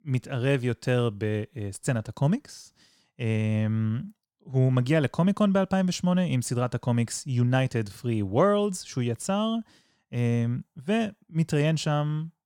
מתערב יותר בסצנת הקומיקס. הוא מגיע לקומיקון ב-2008 עם סדרת הקומיקס United Free Worlds שהוא יצר, ומתראיין שם.